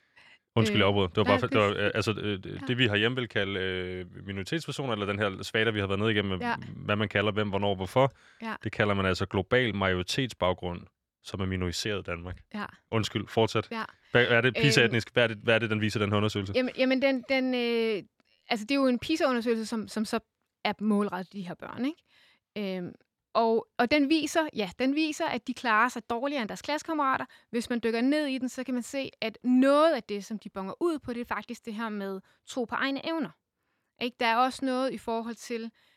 Undskyld, oprør. Det vi har hjemme vil kalde øh, minoritetspersoner, eller den her svater, vi har været nede igennem, ja. hvad man kalder hvem, hvornår og hvorfor. Ja. Det kalder man altså global majoritetsbaggrund, som er minoriseret i Danmark. Ja. Undskyld, fortsæt. Ja. Hvad, hvad er det Hvad er det, den viser den her undersøgelse? Jamen, jamen den. den øh altså det er jo en pisa som, som så er målrettet de her børn, ikke? Øhm, og, og, den viser, ja, den viser, at de klarer sig dårligere end deres klassekammerater. Hvis man dykker ned i den, så kan man se, at noget af det, som de bonger ud på, det er faktisk det her med tro på egne evner. Ikke? Der er også noget i forhold til